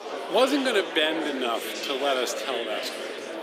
wasn't going to bend enough to let us tell that story